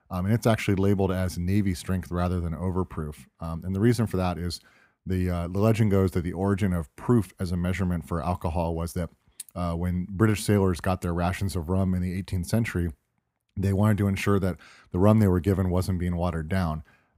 um, and it's actually labeled as Navy strength rather than overproof um, and the reason for that is the uh, the legend goes that the origin of proof as a measurement for alcohol was that uh, when British sailors got their rations of rum in the 18th century, they wanted to ensure that the rum they were given wasn't being watered down.